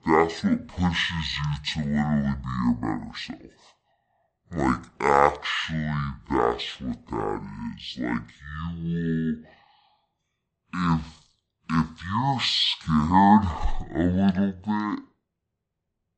that's what pushes you to literally be your better self like actually that's what that is like you will if if you're scared a little bit